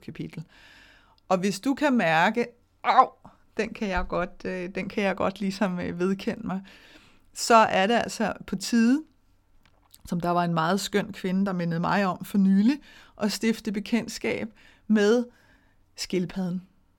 kapitel. Og hvis du kan mærke, åh den kan jeg godt, den kan jeg godt ligesom vedkende mig, så er det altså på tide, som der var en meget skøn kvinde, der mindede mig om for nylig, at stifte bekendtskab med skildpadden.